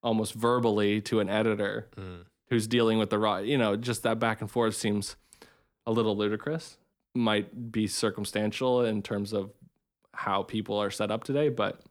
almost verbally to an editor mm. who's dealing with the raw? You know, just that back and forth seems a little ludicrous, might be circumstantial in terms of how people are set up today, but.